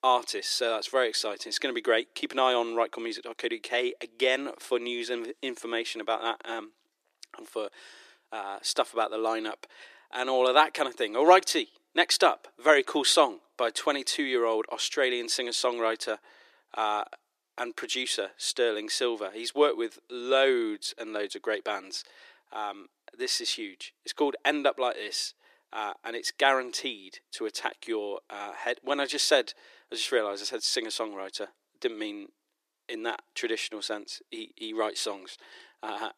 artists. so that's very exciting it's going to be great keep an eye on rightcommusic.co.uk again for news and information about that um and for uh stuff about the lineup and all of that kind of thing alrighty next up very cool song by 22 year old Australian singer-songwriter uh and producer Sterling Silver he's worked with loads and loads of great bands um this is huge it's called end up like this uh, and it 's guaranteed to attack your uh, head when I just said i just realized I said singer a songwriter didn 't mean in that traditional sense he he writes songs uh,